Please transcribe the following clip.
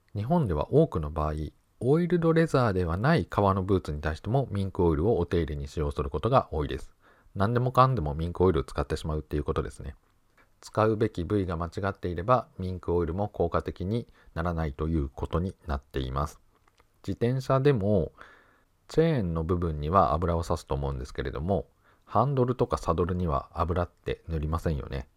日本では多くの場合オイルドレザーではない革のブーツに対してもミンクオイルをお手入れに使用することが多いです。何ででももかんでもミンクオイルを使ってしまうといううことですね。使うべき部位が間違っていればミンクオイルも効果的にならないということになっています自転車でもチェーンの部分には油を刺すと思うんですけれどもハンドルとかサドルには油って塗りませんよね